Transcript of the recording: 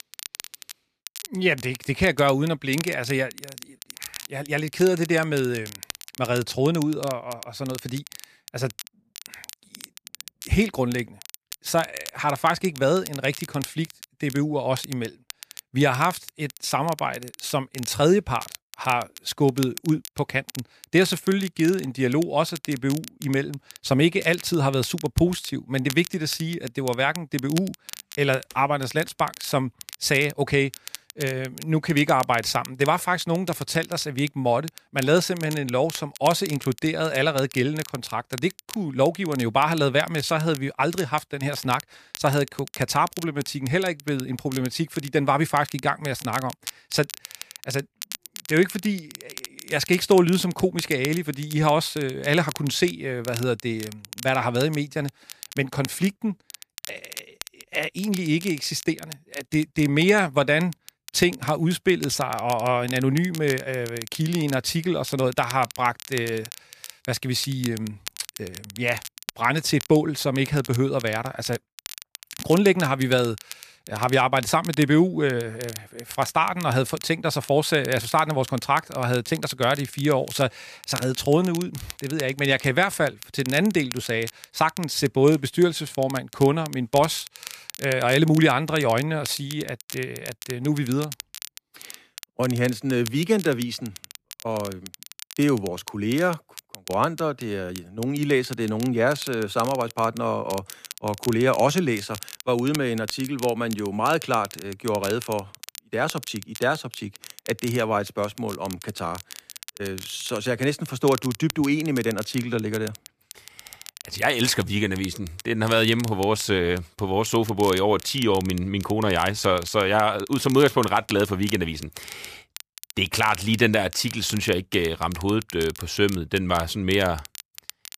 Jamen det, det kan jeg gøre uden at blinke, altså jeg, jeg, jeg, jeg er lidt ked af det der med... Øh med at redde trådene ud og, og, og sådan noget, fordi, altså, helt grundlæggende, så har der faktisk ikke været en rigtig konflikt, DBU og os imellem. Vi har haft et samarbejde, som en tredje part har skubbet ud på kanten. Det har selvfølgelig givet en dialog også af DBU imellem, som ikke altid har været super positiv, men det er vigtigt at sige, at det var hverken DBU eller Arbejdernes som sagde, okay... Øh, nu kan vi ikke arbejde sammen. Det var faktisk nogen, der fortalte os, at vi ikke måtte. Man lavede simpelthen en lov, som også inkluderede allerede gældende kontrakter. Det kunne lovgiverne jo bare have lavet værd med. Så havde vi jo aldrig haft den her snak. Så havde Katar-problematikken heller ikke blevet en problematik, fordi den var vi faktisk i gang med at snakke om. Så altså, det er jo ikke fordi, jeg skal ikke stå og lyde som komisk æle, fordi I har også alle har kunnet se, hvad, hedder det, hvad der har været i medierne. Men konflikten er, er egentlig ikke eksisterende. Det, det er mere hvordan ting har udspillet sig og en anonym kilde i en artikel og sådan noget der har bragt hvad skal vi sige ja brændet til et bål som ikke havde behøvet at være der altså grundlæggende har vi været Ja, har vi arbejdet sammen med DBU øh, fra starten og havde tænkt os at altså starten af vores kontrakt og havde tænkt os at gøre det i fire år, så, så redde trådene ud. Det ved jeg ikke, men jeg kan i hvert fald til den anden del, du sagde, sagtens se både bestyrelsesformand, kunder, min boss øh, og alle mulige andre i øjnene og sige, at, øh, at øh, nu er vi videre. Ronny Hansen, Weekendavisen, og det er jo vores kolleger, konkurrenter, det er nogen, I læser, det er nogen af jeres samarbejdspartnere, og og kolleger også læser var ude med en artikel, hvor man jo meget klart øh, gjorde rede for i deres optik i deres optik, at det her var et spørgsmål om Katar. Øh, så, så jeg kan næsten forstå, at du er dybt uenig med den artikel, der ligger der. Altså, jeg elsker Weekendavisen. Den har været hjemme på vores øh, på vores sofa-bord i over 10 år min min kone og jeg. Så, så jeg ud som udgangspunkt er ret glad for Weekendavisen. Det er klart, lige den der artikel synes jeg ikke ramt hovedet øh, på sømmet. Den var sådan mere.